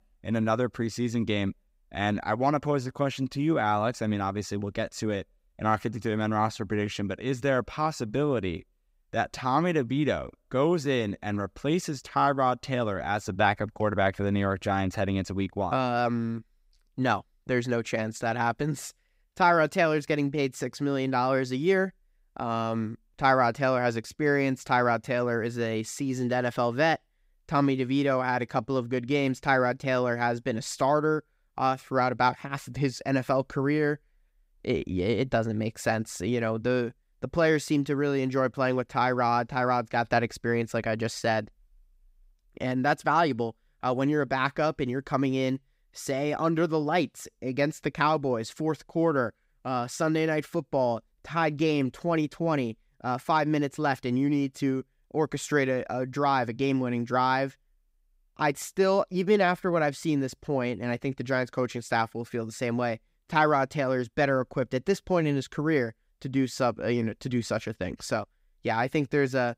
in another preseason game. And I want to pose a question to you, Alex. I mean, obviously we'll get to it in our fifty-three man roster prediction. But is there a possibility? That Tommy DeVito goes in and replaces Tyrod Taylor as the backup quarterback for the New York Giants heading into week one? Um, no, there's no chance that happens. Tyrod Taylor is getting paid $6 million a year. Um, Tyrod Taylor has experience. Tyrod Taylor is a seasoned NFL vet. Tommy DeVito had a couple of good games. Tyrod Taylor has been a starter uh, throughout about half of his NFL career. It, it doesn't make sense. You know, the. The players seem to really enjoy playing with Tyrod. Tyrod's got that experience, like I just said, and that's valuable uh, when you're a backup and you're coming in, say, under the lights against the Cowboys, fourth quarter, uh, Sunday Night Football, tied game, 2020, uh, five minutes left, and you need to orchestrate a, a drive, a game-winning drive. I'd still, even after what I've seen, this point, and I think the Giants coaching staff will feel the same way. Tyrod Taylor is better equipped at this point in his career to do sub uh, you know to do such a thing so yeah i think there's a